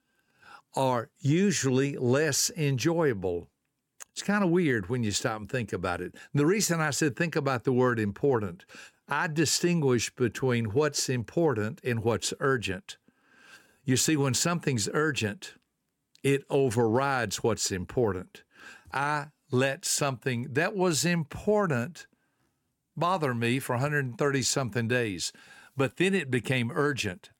are usually less enjoyable. It's kind of weird when you stop and think about it. And the reason I said think about the word important, I distinguish between what's important and what's urgent. You see, when something's urgent, it overrides what's important. I let something that was important bother me for 130 something days, but then it became urgent.